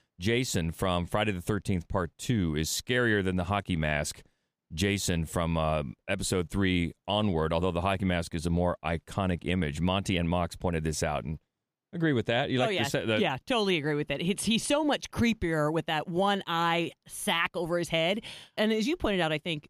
Jason from Friday the Thirteenth Part Two is scarier than the hockey mask Jason from uh, Episode Three onward. Although the hockey mask is a more iconic image, Monty and Mox pointed this out and. Agree with that. You like oh, yeah, to say the, yeah. Totally agree with that. He's, he's so much creepier with that one eye sack over his head. And as you pointed out, I think